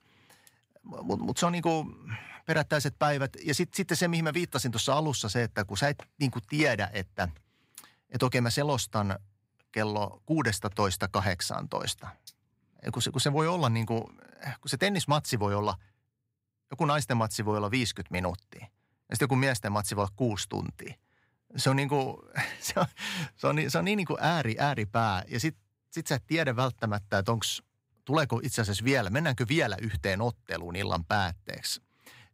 mutta mut se on niinku perättäiset päivät. Ja sitten sit se, mihin mä viittasin tuossa alussa, se, että kun sä et niinku tiedä, että et okei mä selostan kello 16.18. Kun, se, kun se voi olla niinku, kun se tennismatsi voi olla, joku naisten matsi voi olla 50 minuuttia. Ja sitten joku miesten matsi voi olla 6 tuntia. Se on niinku, se on, se, on, se, on niin, se on, niin niinku ääri, ääripää. Ja sitten sit sä et tiedä välttämättä, että onko Tuleeko itse asiassa vielä, mennäänkö vielä yhteen otteluun illan päätteeksi?